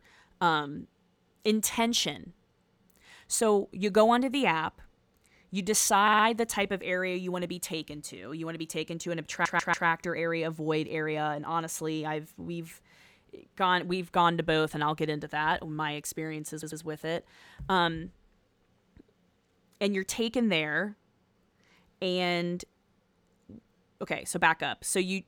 um, intention. So you go onto the app you decide the type of area you want to be taken to. You want to be taken to an attractor area, void area, and honestly, I've we've gone we've gone to both and I'll get into that my experiences with it. Um, and you're taken there and okay, so back up. So you